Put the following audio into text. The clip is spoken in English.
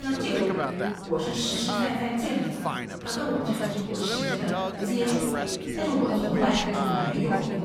so think about that uh, fine episode so then we have doug to the rescue which uh,